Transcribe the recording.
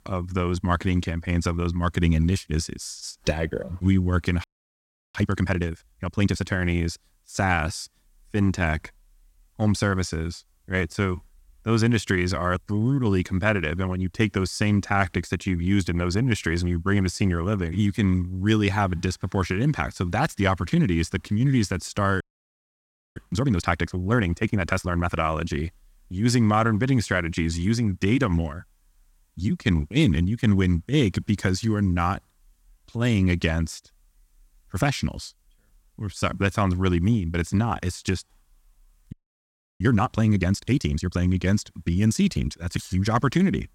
of those marketing campaigns of those marketing initiatives is staggering we work in hyper competitive you know plaintiffs attorneys saas FinTech, home services, right? So those industries are brutally competitive. And when you take those same tactics that you've used in those industries and you bring them to senior living, you can really have a disproportionate impact. So that's the opportunities, the communities that start absorbing those tactics, learning, taking that test learn methodology, using modern bidding strategies, using data more. You can win and you can win big because you are not playing against professionals. We're sorry, that sounds really mean, but it's not. It's just you're not playing against A teams. You're playing against B and C teams. That's a huge opportunity.